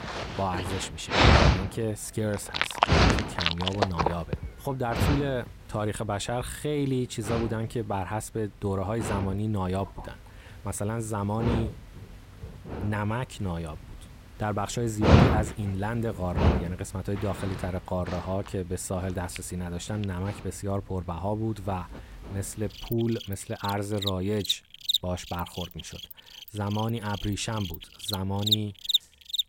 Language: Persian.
با ارزش میشه برای اینکه سکرس هست برای اینکه کمیاب و نایابه خب در طول تاریخ بشر خیلی چیزا بودن که بر حسب دوره های زمانی نایاب بودن مثلا زمانی نمک نایاب بود در های زیادی از این لند قاره یعنی قسمت های داخلی ها که به ساحل دسترسی نداشتن نمک بسیار پربها بود و مثل پول مثل ارز رایج باش برخورد می شد. زمانی ابریشم بود زمانی